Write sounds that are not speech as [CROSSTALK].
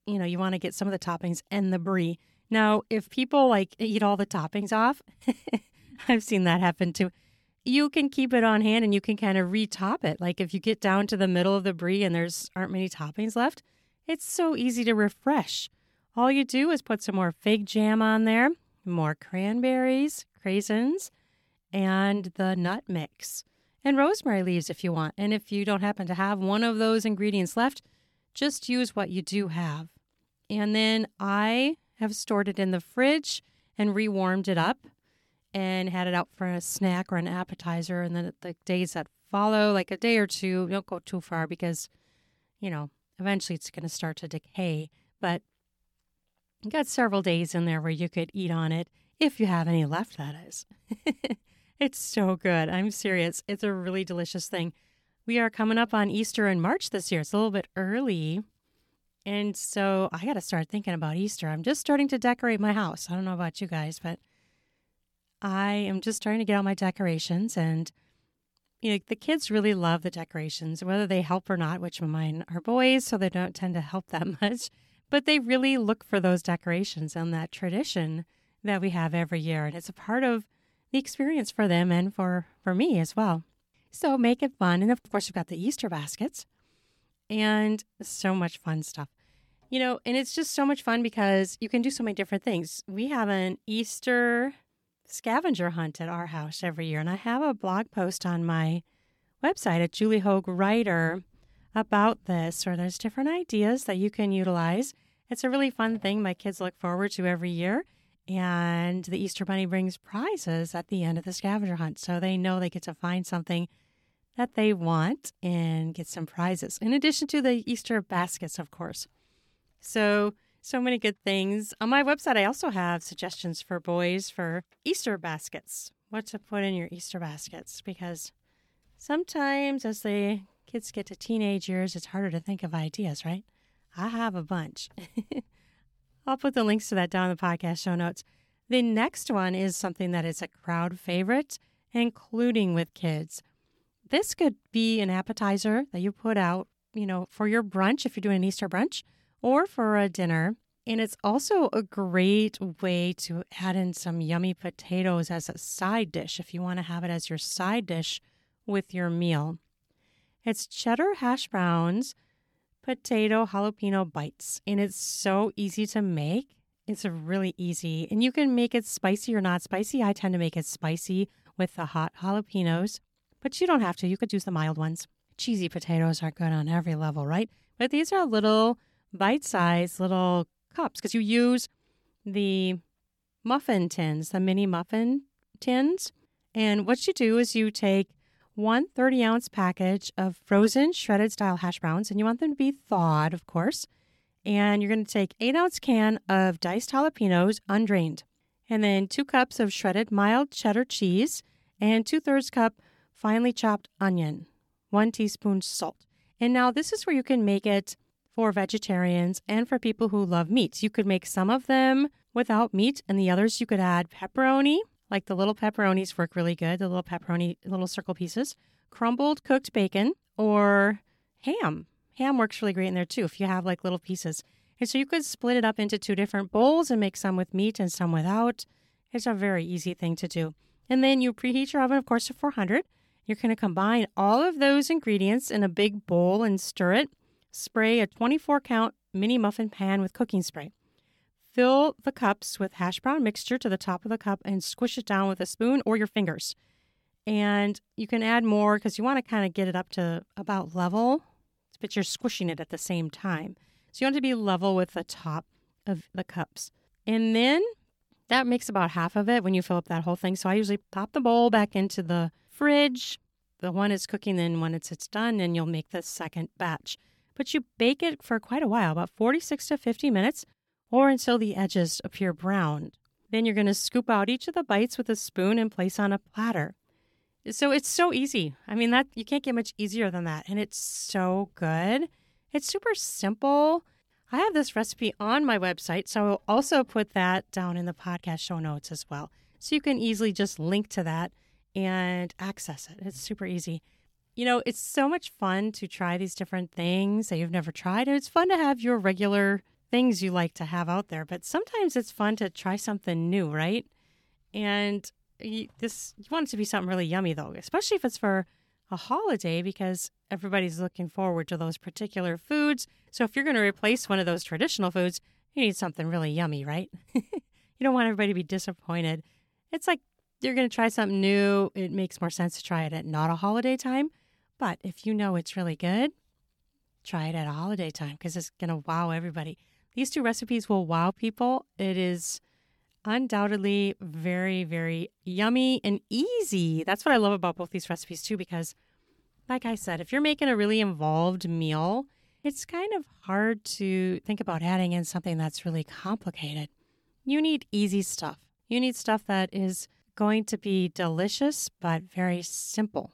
you know, you want to get some of the toppings and the brie. Now, if people like eat all the toppings off, [LAUGHS] I've seen that happen too. You can keep it on hand and you can kind of re-top it. Like if you get down to the middle of the brie and there's aren't many toppings left, it's so easy to refresh. All you do is put some more fig jam on there, more cranberries, craisins. And the nut mix. And rosemary leaves if you want. And if you don't happen to have one of those ingredients left, just use what you do have. And then I have stored it in the fridge and rewarmed it up and had it out for a snack or an appetizer. And then the days that follow, like a day or two, don't go too far because, you know, eventually it's gonna to start to decay. But you got several days in there where you could eat on it if you have any left, that is. [LAUGHS] It's so good. I'm serious. It's a really delicious thing. We are coming up on Easter in March this year. It's a little bit early. And so I gotta start thinking about Easter. I'm just starting to decorate my house. I don't know about you guys, but I am just starting to get all my decorations and you know the kids really love the decorations, whether they help or not, which of mine are boys, so they don't tend to help that much. But they really look for those decorations and that tradition that we have every year. And it's a part of the Experience for them and for, for me as well. So make it fun. And of course, we've got the Easter baskets and so much fun stuff. You know, and it's just so much fun because you can do so many different things. We have an Easter scavenger hunt at our house every year. And I have a blog post on my website at Julie Hoag Writer about this, where there's different ideas that you can utilize. It's a really fun thing my kids look forward to every year. And the Easter Bunny brings prizes at the end of the scavenger hunt. So they know they get to find something that they want and get some prizes, in addition to the Easter baskets, of course. So, so many good things. On my website, I also have suggestions for boys for Easter baskets, what to put in your Easter baskets. Because sometimes as the kids get to teenage years, it's harder to think of ideas, right? I have a bunch. [LAUGHS] I'll put the links to that down in the podcast show notes. The next one is something that is a crowd favorite including with kids. This could be an appetizer that you put out, you know, for your brunch if you're doing an Easter brunch or for a dinner, and it's also a great way to add in some yummy potatoes as a side dish if you want to have it as your side dish with your meal. It's cheddar hash browns potato jalapeno bites and it's so easy to make. It's a really easy, and you can make it spicy or not spicy. I tend to make it spicy with the hot jalapenos, but you don't have to. You could use the mild ones. Cheesy potatoes are good on every level, right? But these are little bite sized little cups because you use the muffin tins, the mini muffin tins. And what you do is you take one 30 ounce package of frozen shredded style hash browns, and you want them to be thawed, of course. And you're gonna take eight ounce can of diced jalapenos undrained, and then two cups of shredded mild cheddar cheese and two thirds cup finely chopped onion, one teaspoon salt. And now this is where you can make it for vegetarians and for people who love meats. You could make some of them without meat, and the others you could add pepperoni, like the little pepperonis work really good, the little pepperoni little circle pieces, crumbled cooked bacon, or ham. Ham works really great in there too if you have like little pieces. And so you could split it up into two different bowls and make some with meat and some without. It's a very easy thing to do. And then you preheat your oven, of course, to 400. You're going to combine all of those ingredients in a big bowl and stir it. Spray a 24 count mini muffin pan with cooking spray. Fill the cups with hash brown mixture to the top of the cup and squish it down with a spoon or your fingers. And you can add more because you want to kind of get it up to about level but you're squishing it at the same time. So you want it to be level with the top of the cups. And then that makes about half of it when you fill up that whole thing. So I usually pop the bowl back into the fridge. The one is cooking, then when it's done, then you'll make the second batch. But you bake it for quite a while, about 46 to 50 minutes, or until the edges appear browned. Then you're going to scoop out each of the bites with a spoon and place on a platter. So it's so easy. I mean that you can't get much easier than that and it's so good. It's super simple. I have this recipe on my website, so I'll also put that down in the podcast show notes as well so you can easily just link to that and access it. It's super easy. You know, it's so much fun to try these different things that you've never tried. It's fun to have your regular things you like to have out there, but sometimes it's fun to try something new, right? And you, this, you want it to be something really yummy, though, especially if it's for a holiday because everybody's looking forward to those particular foods. So, if you're going to replace one of those traditional foods, you need something really yummy, right? [LAUGHS] you don't want everybody to be disappointed. It's like you're going to try something new. It makes more sense to try it at not a holiday time. But if you know it's really good, try it at a holiday time because it's going to wow everybody. These two recipes will wow people. It is. Undoubtedly, very, very yummy and easy. That's what I love about both these recipes, too, because, like I said, if you're making a really involved meal, it's kind of hard to think about adding in something that's really complicated. You need easy stuff. You need stuff that is going to be delicious, but very simple.